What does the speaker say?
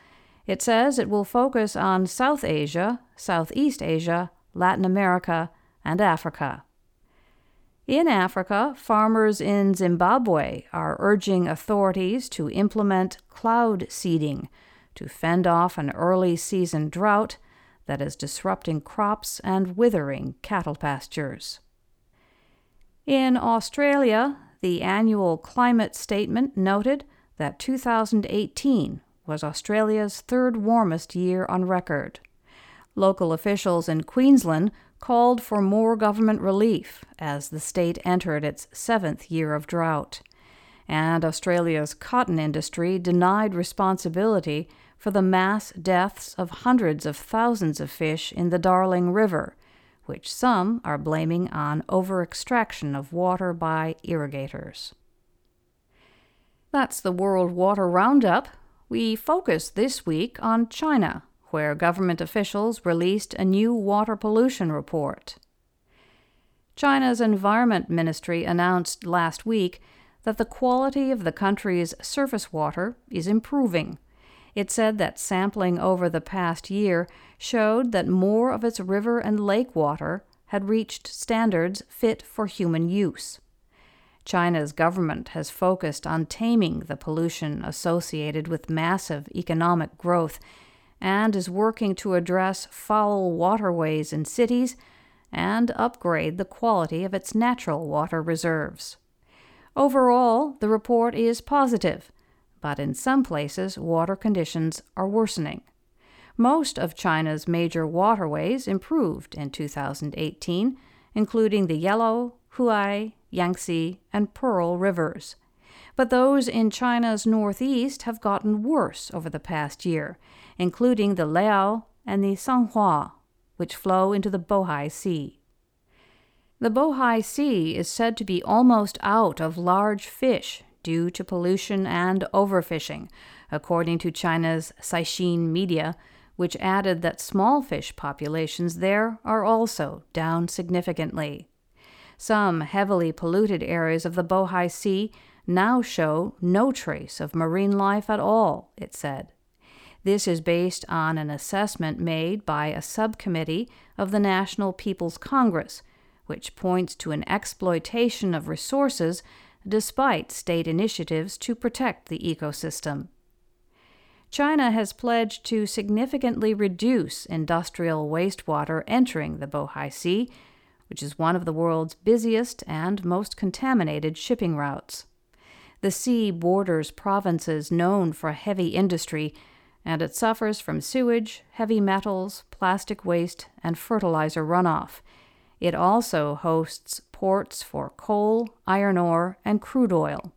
It says it will focus on South Asia, Southeast Asia, Latin America, and Africa. In Africa, farmers in Zimbabwe are urging authorities to implement cloud seeding to fend off an early season drought that is disrupting crops and withering cattle pastures. In Australia, the annual climate statement noted that 2018 was Australia's third warmest year on record. Local officials in Queensland called for more government relief as the state entered its seventh year of drought. And Australia's cotton industry denied responsibility for the mass deaths of hundreds of thousands of fish in the Darling River, which some are blaming on over-extraction of water by irrigators. That's the World Water Roundup. We focus this week on China, where government officials released a new water pollution report. China's Environment Ministry announced last week that the quality of the country's surface water is improving. It said that sampling over the past year showed that more of its river and lake water had reached standards fit for human use. China's government has focused on taming the pollution associated with massive economic growth and is working to address foul waterways in cities and upgrade the quality of its natural water reserves. Overall, the report is positive, but in some places, water conditions are worsening. Most of China's major waterways improved in 2018, including the Yellow, Huai, Yangtze and Pearl Rivers. But those in China's northeast have gotten worse over the past year, including the Liao and the Sanhua, which flow into the Bohai Sea. The Bohai Sea is said to be almost out of large fish due to pollution and overfishing, according to China's Saixin Media, which added that small fish populations there are also down significantly. Some heavily polluted areas of the Bohai Sea now show no trace of marine life at all, it said. This is based on an assessment made by a subcommittee of the National People's Congress, which points to an exploitation of resources despite state initiatives to protect the ecosystem. China has pledged to significantly reduce industrial wastewater entering the Bohai Sea. Which is one of the world's busiest and most contaminated shipping routes. The sea borders provinces known for heavy industry, and it suffers from sewage, heavy metals, plastic waste, and fertilizer runoff. It also hosts ports for coal, iron ore, and crude oil.